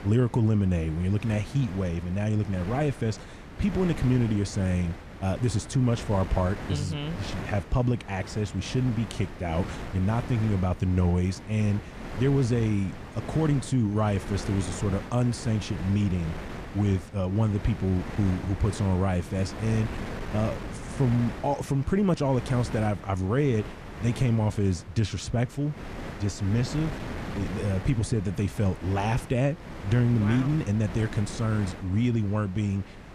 Lyrical Lemonade, when you're looking at Heat Wave and now you're looking at Riot Fest, people in the community are saying uh, this is too much for our park. This, mm-hmm. is, this should have public access. We shouldn't be kicked out. You're not thinking about the noise. And there was a according to Riot Fest, there was a sort of unsanctioned meeting with uh, one of the people who, who puts on Riot Fest. And uh, from all, from pretty much all accounts that I've, I've read, they came off as disrespectful, dismissive. Uh, people said that they felt laughed at during the wow. meeting and that their concerns really weren't being